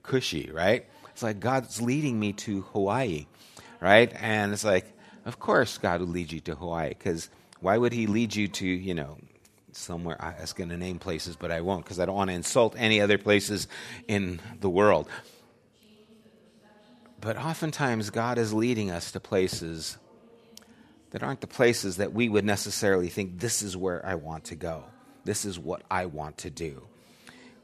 cushy, right? It's like, God's leading me to Hawaii, right? And it's like, of course God would lead you to Hawaii because why would he lead you to, you know... Somewhere, I was going to name places, but I won't because I don't want to insult any other places in the world. But oftentimes, God is leading us to places that aren't the places that we would necessarily think this is where I want to go. This is what I want to do.